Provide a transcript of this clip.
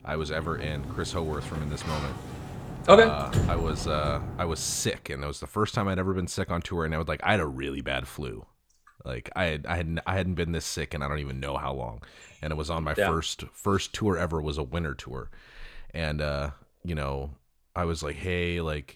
I was ever in, Chris Howorth from in this moment. Okay. Uh, I was uh I was sick and it was the first time I'd ever been sick on tour and I was like I had a really bad flu. Like I had, I had I hadn't been this sick, and I don't even know how long. And it was on my yeah. first first tour ever, it was a winter tour. And uh, you know, I was like, "Hey, like,